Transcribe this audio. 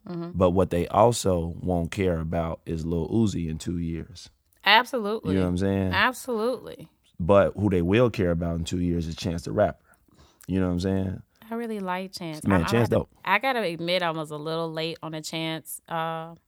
But what they also won't care about is Lil Uzi in two years. Absolutely, you know what I'm saying? Absolutely. But who they will care about in two years is Chance the Rapper. You know what I'm saying? I really like Chance. Man, Chance dope. I gotta admit, I was a little late on the Chance uh,